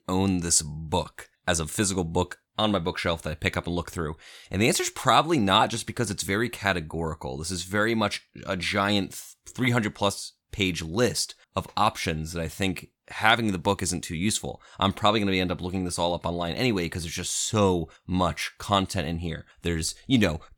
own this book as a physical book on my bookshelf that I pick up and look through? And the answer is probably not just because it's very categorical. This is very much a giant 300 plus page list of options that I think Having the book isn't too useful. I'm probably going to end up looking this all up online anyway because there's just so much content in here. There's, you know,